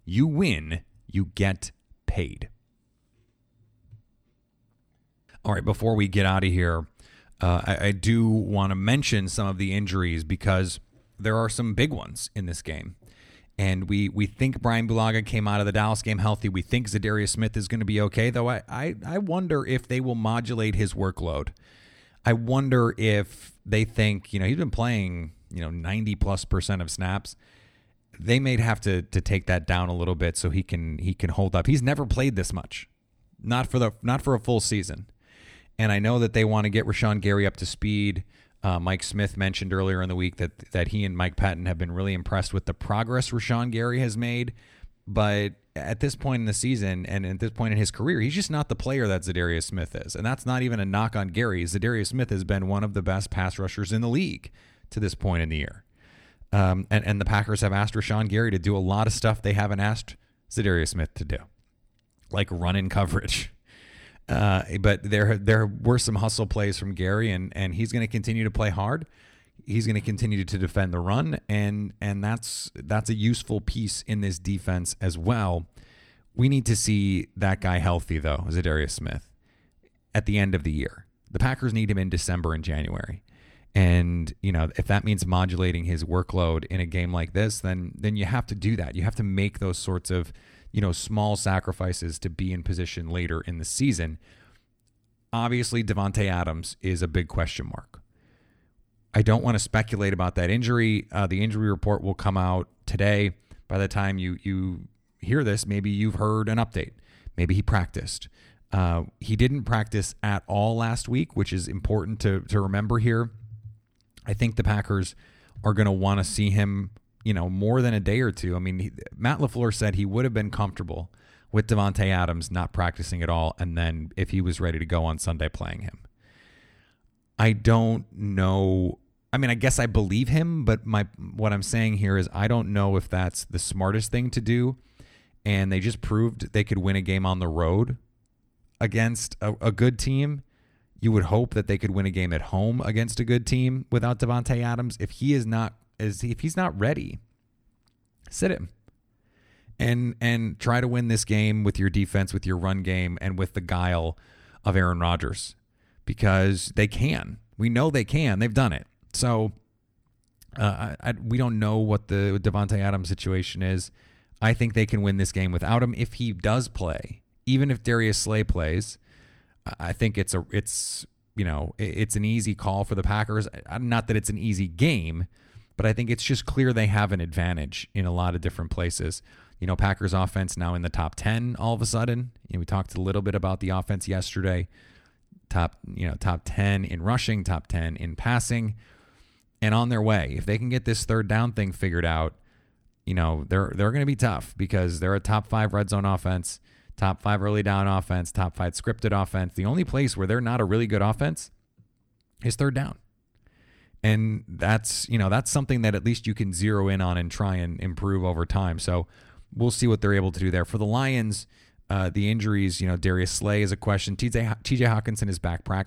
you win, you get paid. All right, before we get out of here, uh, I, I do want to mention some of the injuries because there are some big ones in this game. And we we think Brian Bulaga came out of the Dallas game healthy. We think Zadarius Smith is going to be okay, though. I, I I wonder if they will modulate his workload. I wonder if they think, you know, he's been playing, you know, 90 plus percent of snaps. They may have to, to take that down a little bit so he can he can hold up. He's never played this much, not for, the, not for a full season. And I know that they want to get Rashawn Gary up to speed. Uh, Mike Smith mentioned earlier in the week that, that he and Mike Patton have been really impressed with the progress Rashawn Gary has made. But at this point in the season and at this point in his career, he's just not the player that Zadarius Smith is. And that's not even a knock on Gary. Zadarius Smith has been one of the best pass rushers in the league to this point in the year. Um, and, and the Packers have asked Rashawn Gary to do a lot of stuff they haven't asked Zedarius Smith to do. Like run in coverage. Uh, but there there were some hustle plays from Gary and, and he's gonna continue to play hard. He's gonna continue to defend the run, and and that's that's a useful piece in this defense as well. We need to see that guy healthy though, Zadarius Smith, at the end of the year. The Packers need him in December and January and, you know, if that means modulating his workload in a game like this, then, then you have to do that. you have to make those sorts of, you know, small sacrifices to be in position later in the season. obviously, devonte adams is a big question mark. i don't want to speculate about that injury. Uh, the injury report will come out today. by the time you, you hear this, maybe you've heard an update. maybe he practiced. Uh, he didn't practice at all last week, which is important to, to remember here. I think the Packers are going to want to see him, you know, more than a day or two. I mean, Matt LaFleur said he would have been comfortable with DeVonte Adams not practicing at all and then if he was ready to go on Sunday playing him. I don't know. I mean, I guess I believe him, but my what I'm saying here is I don't know if that's the smartest thing to do and they just proved they could win a game on the road against a, a good team. You would hope that they could win a game at home against a good team without Devontae Adams if he is not as if he's not ready. Sit him, and and try to win this game with your defense, with your run game, and with the guile of Aaron Rodgers, because they can. We know they can. They've done it. So uh, I, I, we don't know what the Devonte Adams situation is. I think they can win this game without him if he does play, even if Darius Slay plays i think it's a it's you know it's an easy call for the packers not that it's an easy game but i think it's just clear they have an advantage in a lot of different places you know packers offense now in the top 10 all of a sudden you know, we talked a little bit about the offense yesterday top you know top 10 in rushing top 10 in passing and on their way if they can get this third down thing figured out you know they're they're going to be tough because they're a top five red zone offense Top five early down offense. Top five scripted offense. The only place where they're not a really good offense is third down, and that's you know that's something that at least you can zero in on and try and improve over time. So we'll see what they're able to do there. For the Lions, uh, the injuries. You know, Darius Slay is a question. Tj H- Hawkinson is back